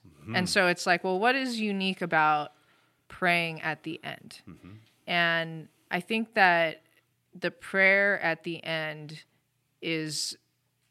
and so it's like, well, what is unique about praying at the end mm-hmm. and I think that the prayer at the end is